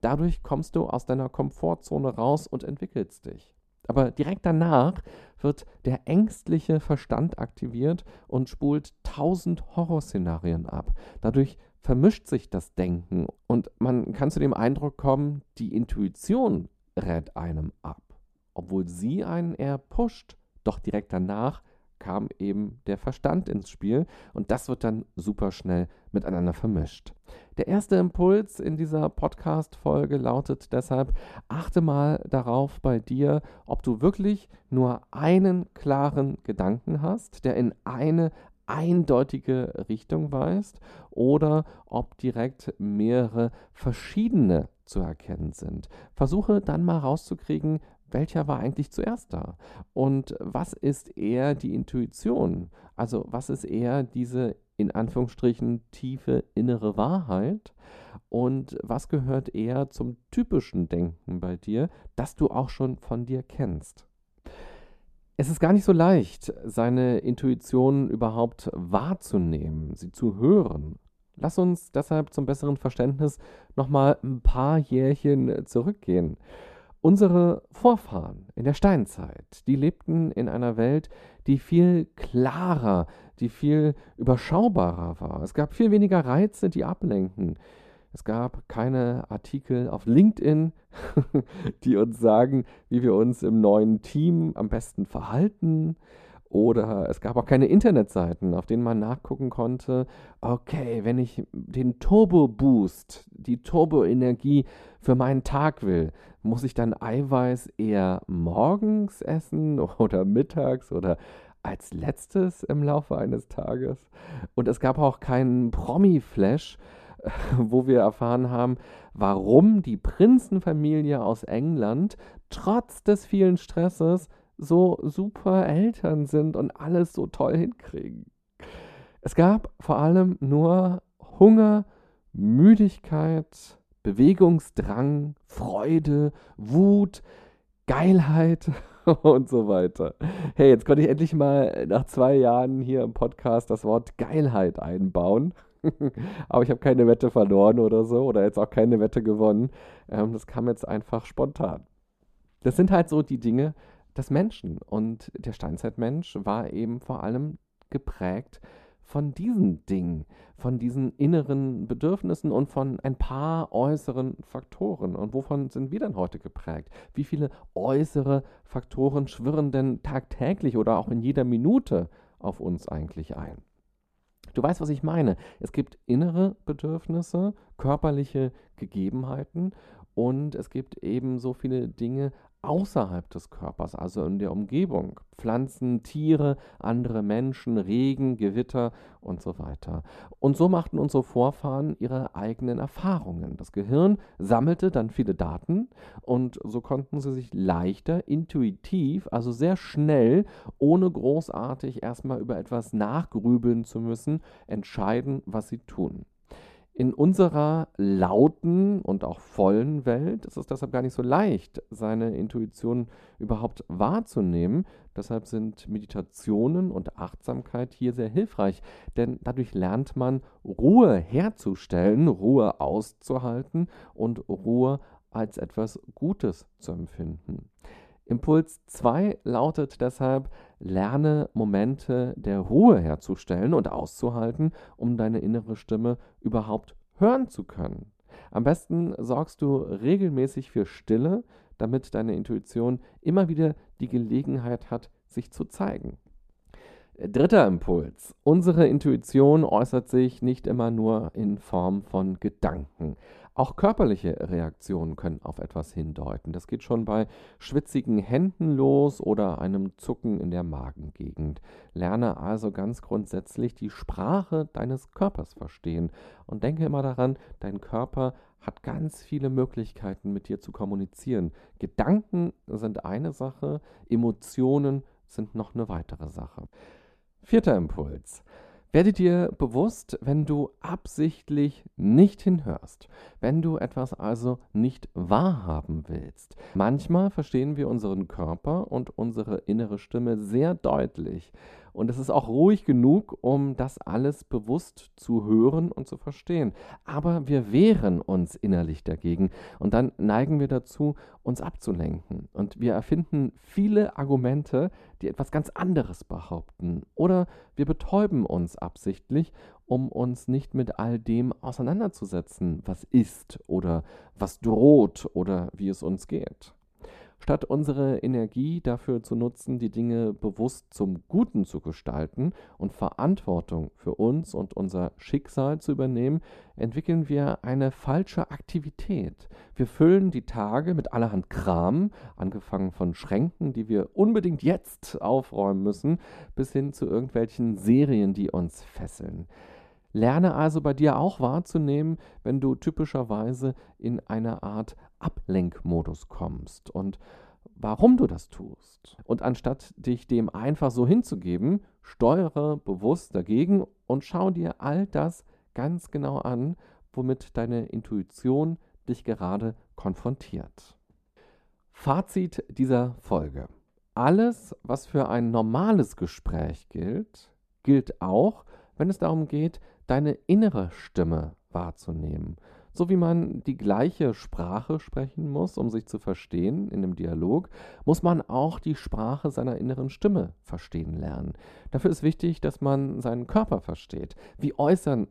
dadurch kommst du aus deiner Komfortzone raus und entwickelst dich. Aber direkt danach wird der ängstliche Verstand aktiviert und spult tausend Horrorszenarien ab. Dadurch vermischt sich das Denken und man kann zu dem Eindruck kommen, die Intuition rät einem ab. Obwohl sie einen eher pusht, doch direkt danach. Kam eben der Verstand ins Spiel und das wird dann super schnell miteinander vermischt. Der erste Impuls in dieser Podcast-Folge lautet deshalb: achte mal darauf bei dir, ob du wirklich nur einen klaren Gedanken hast, der in eine eindeutige Richtung weist oder ob direkt mehrere verschiedene zu erkennen sind. Versuche dann mal rauszukriegen, welcher war eigentlich zuerst da? Und was ist eher die Intuition? Also, was ist eher diese in Anführungsstrichen tiefe innere Wahrheit? Und was gehört eher zum typischen Denken bei dir, das du auch schon von dir kennst? Es ist gar nicht so leicht, seine Intuition überhaupt wahrzunehmen, sie zu hören. Lass uns deshalb zum besseren Verständnis nochmal ein paar Jährchen zurückgehen. Unsere Vorfahren in der Steinzeit, die lebten in einer Welt, die viel klarer, die viel überschaubarer war. Es gab viel weniger Reize, die ablenken. Es gab keine Artikel auf LinkedIn, die uns sagen, wie wir uns im neuen Team am besten verhalten. Oder es gab auch keine Internetseiten, auf denen man nachgucken konnte, okay, wenn ich den Turbo-Boost, die Turbo-Energie für meinen Tag will, muss ich dann Eiweiß eher morgens essen oder mittags oder als letztes im Laufe eines Tages. Und es gab auch keinen Promi-Flash, wo wir erfahren haben, warum die Prinzenfamilie aus England trotz des vielen Stresses so super Eltern sind und alles so toll hinkriegen. Es gab vor allem nur Hunger, Müdigkeit, Bewegungsdrang, Freude, Wut, Geilheit und so weiter. Hey, jetzt konnte ich endlich mal nach zwei Jahren hier im Podcast das Wort Geilheit einbauen. Aber ich habe keine Wette verloren oder so. Oder jetzt auch keine Wette gewonnen. Das kam jetzt einfach spontan. Das sind halt so die Dinge. Das Menschen und der Steinzeitmensch war eben vor allem geprägt von diesen Dingen, von diesen inneren Bedürfnissen und von ein paar äußeren Faktoren. Und wovon sind wir denn heute geprägt? Wie viele äußere Faktoren schwirren denn tagtäglich oder auch in jeder Minute auf uns eigentlich ein? Du weißt, was ich meine. Es gibt innere Bedürfnisse, körperliche Gegebenheiten und es gibt eben so viele Dinge. Außerhalb des Körpers, also in der Umgebung. Pflanzen, Tiere, andere Menschen, Regen, Gewitter und so weiter. Und so machten unsere Vorfahren ihre eigenen Erfahrungen. Das Gehirn sammelte dann viele Daten und so konnten sie sich leichter, intuitiv, also sehr schnell, ohne großartig erstmal über etwas nachgrübeln zu müssen, entscheiden, was sie tun. In unserer lauten und auch vollen Welt ist es deshalb gar nicht so leicht, seine Intuition überhaupt wahrzunehmen. Deshalb sind Meditationen und Achtsamkeit hier sehr hilfreich, denn dadurch lernt man Ruhe herzustellen, Ruhe auszuhalten und Ruhe als etwas Gutes zu empfinden. Impuls 2 lautet deshalb, lerne Momente der Ruhe herzustellen und auszuhalten, um deine innere Stimme überhaupt hören zu können. Am besten sorgst du regelmäßig für Stille, damit deine Intuition immer wieder die Gelegenheit hat, sich zu zeigen. Dritter Impuls. Unsere Intuition äußert sich nicht immer nur in Form von Gedanken. Auch körperliche Reaktionen können auf etwas hindeuten. Das geht schon bei schwitzigen Händen los oder einem Zucken in der Magengegend. Lerne also ganz grundsätzlich die Sprache deines Körpers verstehen. Und denke immer daran, dein Körper hat ganz viele Möglichkeiten, mit dir zu kommunizieren. Gedanken sind eine Sache, Emotionen sind noch eine weitere Sache. Vierter Impuls. Werde dir bewusst, wenn du absichtlich nicht hinhörst, wenn du etwas also nicht wahrhaben willst. Manchmal verstehen wir unseren Körper und unsere innere Stimme sehr deutlich. Und es ist auch ruhig genug, um das alles bewusst zu hören und zu verstehen. Aber wir wehren uns innerlich dagegen. Und dann neigen wir dazu, uns abzulenken. Und wir erfinden viele Argumente, die etwas ganz anderes behaupten. Oder wir betäuben uns. Absichtlich, um uns nicht mit all dem auseinanderzusetzen, was ist oder was droht oder wie es uns geht. Statt unsere Energie dafür zu nutzen, die Dinge bewusst zum Guten zu gestalten und Verantwortung für uns und unser Schicksal zu übernehmen, entwickeln wir eine falsche Aktivität. Wir füllen die Tage mit allerhand Kram, angefangen von Schränken, die wir unbedingt jetzt aufräumen müssen, bis hin zu irgendwelchen Serien, die uns fesseln. Lerne also bei dir auch wahrzunehmen, wenn du typischerweise in eine Art Ablenkmodus kommst und warum du das tust. Und anstatt dich dem einfach so hinzugeben, steuere bewusst dagegen und schau dir all das ganz genau an, womit deine Intuition dich gerade konfrontiert. Fazit dieser Folge. Alles, was für ein normales Gespräch gilt, gilt auch, wenn es darum geht, deine innere Stimme wahrzunehmen. So wie man die gleiche Sprache sprechen muss, um sich zu verstehen in einem Dialog, muss man auch die Sprache seiner inneren Stimme verstehen lernen. Dafür ist wichtig, dass man seinen Körper versteht. Wie äußern